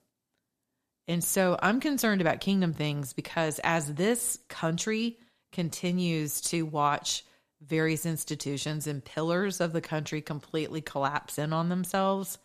And so I'm concerned about kingdom things because as this country continues to watch various institutions and pillars of the country completely collapse in on themselves